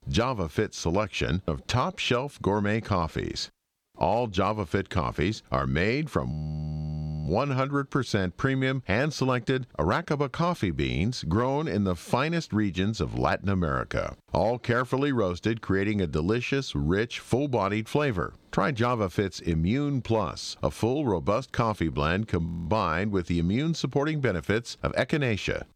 JavaFit selection of top-shelf gourmet coffees. All JavaFit coffees are made from 100% premium hand-selected Arakaba coffee beans grown in the finest regions of Latin America. All carefully roasted, creating a delicious, rich, full-bodied flavor. Try JavaFit's Immune Plus, a full robust coffee blend combined with the immune supporting benefits of Echinacea